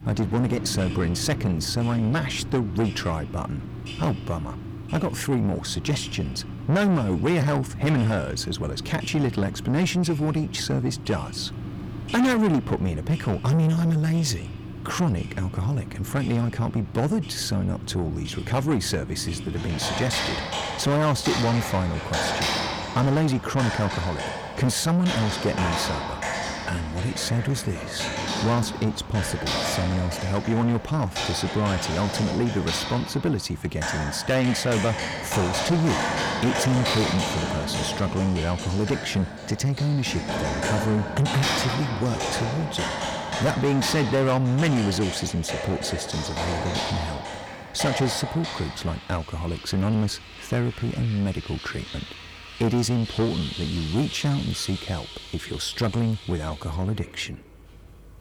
I did want to get sober in seconds, so I mashed the retry button. Oh, bummer. I got three more suggestions. No more rear health him and hers, as well as catchy little explanations of what each service does. And that really put me in a pickle. I mean, I'm a lazy. Chronic alcoholic, and frankly, I can't be bothered to sign up to all these recovery services that have been suggested. So I asked it one final question. I'm a lazy chronic alcoholic. Can someone else get me sober? And what it said was this Whilst it's possible for someone else to help you on your path to sobriety, ultimately, the responsibility for getting and staying sober falls to you. It's important for the person struggling with alcohol addiction to take ownership of their recovery and actively work towards it. That being said there are many resources and support systems available that can help such as support groups like Alcoholics Anonymous therapy and medical treatment it is important that you reach out and seek help if you're struggling with alcohol addiction